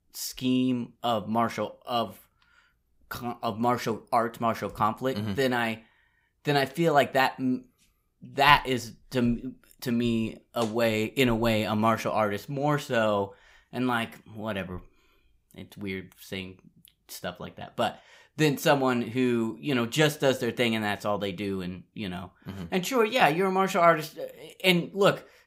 scheme of martial of of martial arts, martial conflict, mm-hmm. then I then i feel like that that is to to me a way in a way a martial artist more so and like whatever it's weird saying stuff like that but then someone who you know just does their thing and that's all they do and you know mm-hmm. and sure yeah you're a martial artist and look